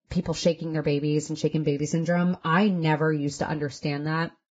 people shaking their babies and shaking baby syndrome i never used to understand that